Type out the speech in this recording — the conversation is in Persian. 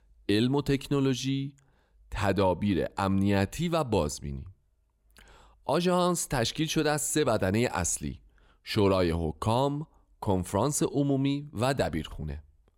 علم و تکنولوژی تدابیر امنیتی و بازبینی آژانس تشکیل شده از سه بدنه اصلی شورای حکام کنفرانس عمومی و دبیرخونه